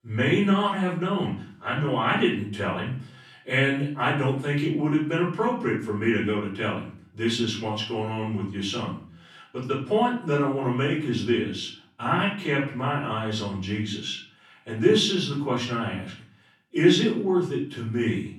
may not have known. I know I didn't tell him, and I don't think it would have been appropriate for me to go to tell him this is what's going on with your son. But the point that I want to make is this I kept my eyes on Jesus, and this is the question I ask. Is it worth it to me